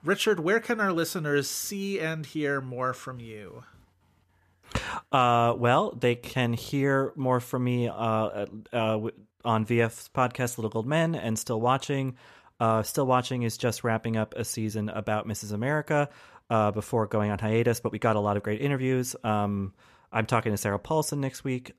Richard, where can our listeners see and hear more from you? uh well they can hear more from me uh uh on vf's podcast little gold men and still watching uh still watching is just wrapping up a season about mrs america uh before going on hiatus but we got a lot of great interviews um i'm talking to sarah paulson next week